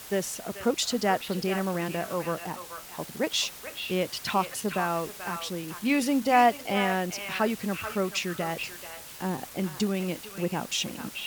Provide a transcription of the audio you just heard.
this approach to debt from dana miranda over at healthy rich it talks about actually using debt and how you can approach your debt uh, and doing it without shame